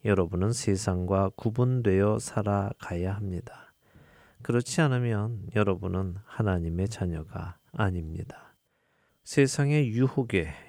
여러분은 세상과 구분되어 살아가야 합니다. 그렇지 않으면 여러분은 하나님의 자녀가 아닙니다. 세상의 유혹에